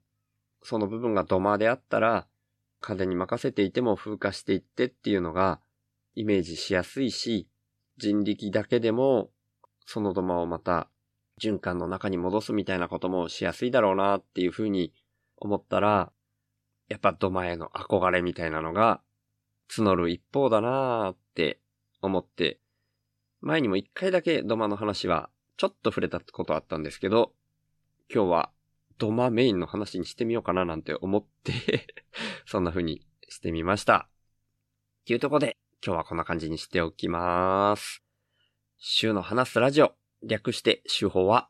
、その部分が土間であったら風に任せていても風化していってっていうのがイメージしやすいし、人力だけでも、その土間をまた循環の中に戻すみたいなこともしやすいだろうなっていうふうに思ったら、やっぱ土間への憧れみたいなのが募る一方だなーって思って、前にも一回だけ土間の話はちょっと触れたことあったんですけど、今日は土間メインの話にしてみようかななんて思って 、そんなふうにしてみました。っていうとこで、今日はこんな感じにしておきまーす。シューの話すラジオ、略して週法は